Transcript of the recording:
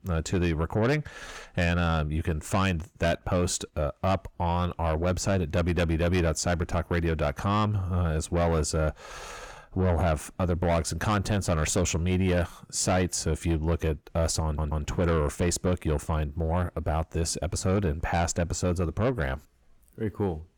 uh, to the recording. And um, you can find that post uh, up on our website at www.cybertalkradio.com uh, as well as. Uh, we'll have other blogs and contents on our social media sites so if you look at us on Twitter or Facebook you'll find more about this episode and past episodes of the program very cool